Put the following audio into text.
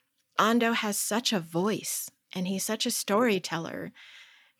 Ando has such a voice, and he's such a storyteller.